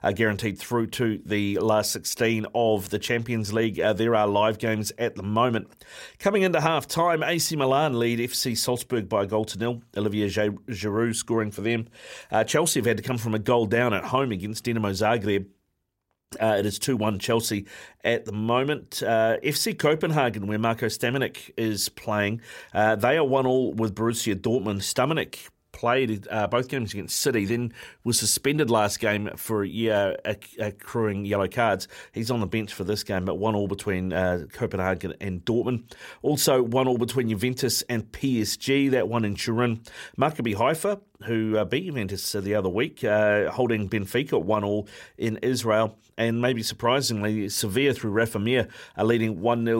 are guaranteed through to the last 16 of the Champions League uh, there are live games at the moment coming into half time AC Milan lead FC Salzburg by a goal to nil Olivier Giroud scoring for them uh, Chelsea have had to come from a goal down at home against Dinamo Zagreb uh, it is two-one Chelsea at the moment. Uh, FC Copenhagen, where Marco Staminic is playing, uh, they are one-all with Borussia Dortmund. Staminic. Played uh, both games against City, then was suspended last game for a year, accruing yellow cards. He's on the bench for this game, but one all between uh, Copenhagen and Dortmund. Also, one all between Juventus and PSG. That one in Turin. maccabi Haifa, who uh, beat Juventus the other week, uh, holding Benfica one all in Israel. And maybe surprisingly, Severe through Rafinha uh, leading one 0